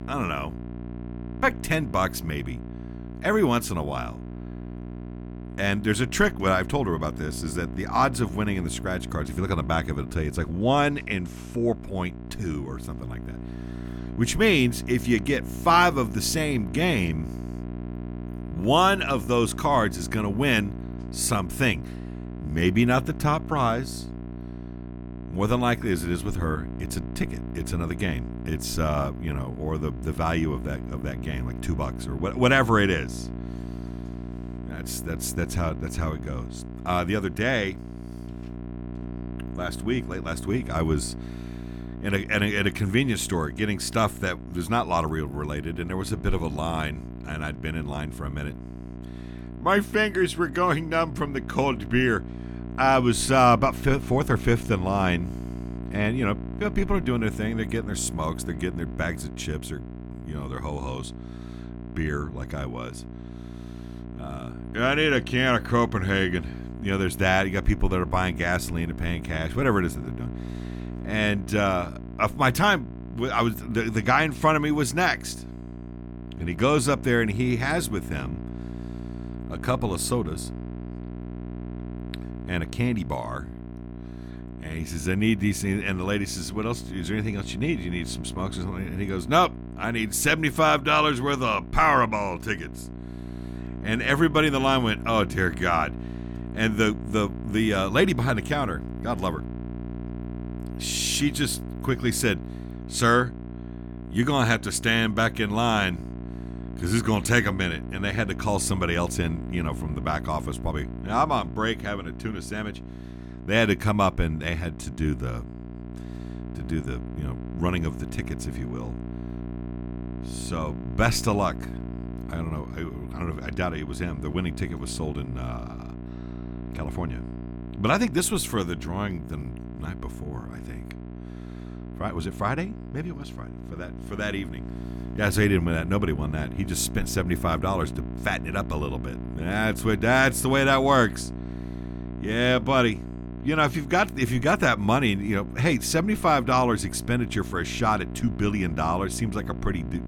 I don't know, about like 10 bucks maybe every once in a while. And there's a trick. What I've told her about this is that the odds of winning in the scratch cards, if you look on the back of it, it'll tell you it's like one in four point two or something like that. Which means if you get five of the same game, one of those cards is going to win something. Maybe not the top prize. More than likely, as it is with her, it's a ticket. It's another game. It's uh, you know, or the the value of that of that game, like two bucks or wh- whatever it is. That's that's that's how that's how it goes. Uh, the other day, last week, late last week, I was in a at, a at a convenience store getting stuff that was not lottery related, and there was a bit of a line, and I'd been in line for a minute. My fingers were going numb from the cold beer. I was uh, about f- fourth or fifth in line, and you know people are doing their thing. They're getting their smokes, they're getting their bags of chips, or you know their ho hos, beer like I was. Uh, i need a can of copenhagen you know there's that you got people that are buying gasoline and paying cash whatever it is that they're doing and uh, of my time i was the the guy in front of me was next and he goes up there and he has with him a couple of sodas and a candy bar and he says i need these things and the lady says what else is there anything else you need Do you need some smokes or something and he goes nope i need $75 worth of powerball tickets and everybody in the line went, "Oh dear God!" And the the the uh, lady behind the counter, God love her, she just quickly said, "Sir, you're gonna have to stand back in line because it's gonna take a minute." And they had to call somebody else in, you know, from the back office. Probably now I'm on break having a tuna sandwich. They had to come up and they had to do the, to do the you know running of the tickets, if you will. So best of luck. I don't know. I, I don't know. I doubt it. it was him. The winning ticket was sold in uh, California, but I think this was for the drawing the night before. I think was it. Friday, maybe it was Friday for that for that evening. Yeah, so he didn't win that. Nobody won that. He just spent seventy five dollars to fatten it up a little bit. That's what, That's the way that works. Yeah, buddy. You know, if you've got if you've got that money, you know, hey, seventy five dollars expenditure for a shot at two billion dollars seems like a pretty